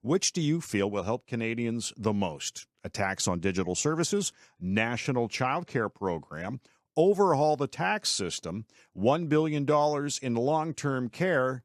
which do you feel will help Canadians the most? A tax on digital services, national child care program, overhaul the tax system, $1 billion in long-term care,